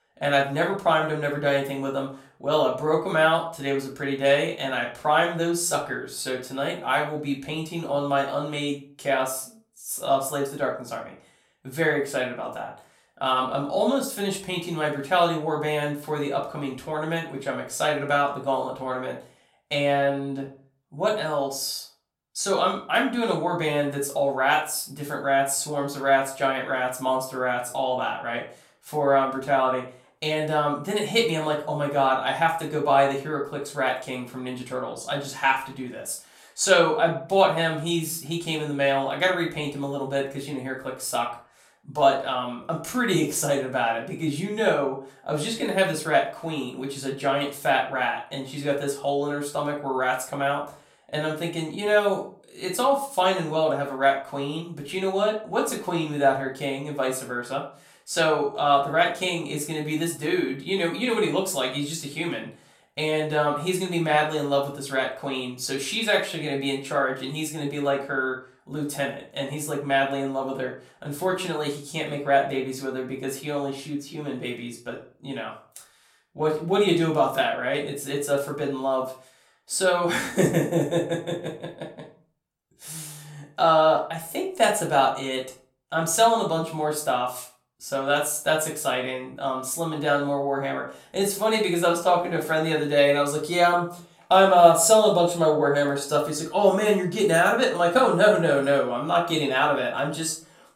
and i've never primed them, never done anything with them. well, i broke them out today was a pretty day, and i primed those suckers. so tonight i will be painting on my unmade cast uh, slaves to darkness army. Very excited about that. Um, I'm almost finished painting my brutality warband for the upcoming tournament, which I'm excited about—the gauntlet tournament. And what else? So I'm I'm doing a warband that's all rats, different rats, swarms of rats, giant rats, monster rats, all that, right? For um, brutality. And um, then it hit me. I'm like, oh my god, I have to go buy the HeroClix Rat King from Ninja Turtles. I just have to do this. So I bought him. He's he came in the mail. I got to repaint him a little bit because you know HeroClix suck but um, i'm pretty excited about it because you know i was just going to have this rat queen which is a giant fat rat and she's got this hole in her stomach where rats come out and i'm thinking you know it's all fine and well to have a rat queen but you know what what's a queen without her king and vice versa so uh, the rat king is going to be this dude you know you know what he looks like he's just a human and um, he's gonna be madly in love with this rat queen. So she's actually gonna be in charge, and he's gonna be like her lieutenant. And he's like madly in love with her. Unfortunately, he can't make rat babies with her because he only shoots human babies. But you know, what what do you do about that, right? It's it's a forbidden love. So, uh, I think that's about it. I'm selling a bunch more stuff. So that's that's exciting, um, slimming down more Warhammer. And it's funny because I was talking to a friend the other day and I was like, yeah, I'm, I'm uh, selling a bunch of my Warhammer stuff. He's like, oh man, you're getting out of it? I'm like, oh no, no, no, I'm not getting out of it. I'm just,